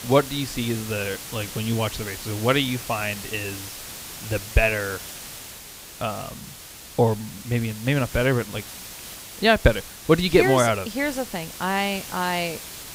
what do you see is the like when you watch the races? What do you find is the better, um, or maybe maybe not better, but like yeah, better? What do you get more out of? Here's the thing: I I